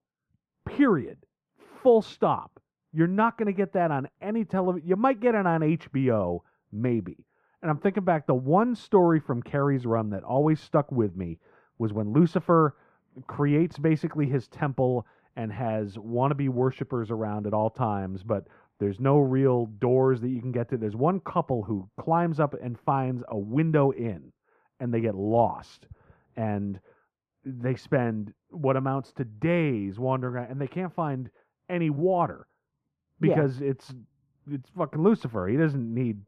Period. Full stop. You're not gonna get that on any television. You might get it on HBO, maybe. And I'm thinking back, the one story from Carrie's run that always stuck with me was when Lucifer creates basically his temple and has wannabe worshippers around at all times, but there's no real doors that you can get to. There's one couple who climbs up and finds a window in, and they get lost and they spend what amounts to days wandering around, and they can't find any water because yeah. it's it's fucking lucifer he doesn't need